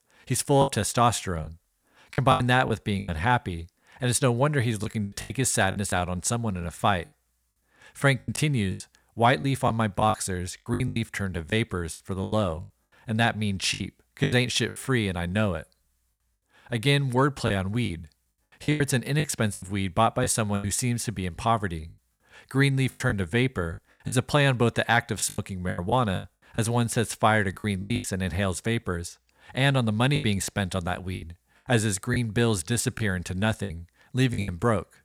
he's full of testosterone. Combine that with being unhappy, and it's no wonder he's looking to take his sadness out on someone in a fight. Frank continues, white leaf on my boxers, green leaf turned to vapors for the low, and that mean cheap, cause ain't shit free and I know it. Again, wordplay on weed. Here it's an inexpensive weed bought by someone who seems to be in poverty. Green leaf turned to vapor is a play on both the act of smoking marijuana, as one sets fire to green leafs and inhales vapors, and on the money being spent on that weed, as his green bills disappear into nothing, leaving him broke.